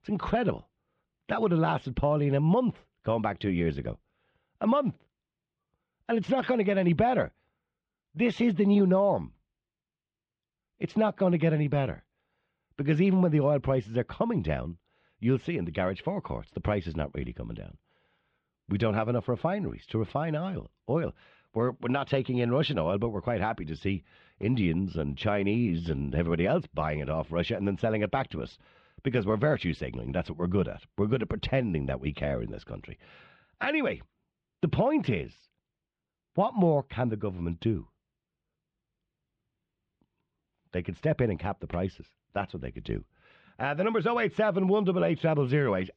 incredible. That would have lasted Pauline a month going back two years ago. A month. And it's not going to get any better. This is the new norm. It's not going to get any better. Because even when the oil prices are coming down, you'll see in the garage forecourts, the price is not really coming down. We don't have enough refineries to refine oil. We're, we're not taking in Russian oil, but we're quite happy to see Indians and Chinese and everybody else buying it off Russia and then selling it back to us. Because we're virtue signaling. That's what we're good at. We're good at pretending that we care in this country. Anyway, the point is what more can the government do? They could step in and cap the prices. That's what they could do. Uh, the number's 087 188 0008.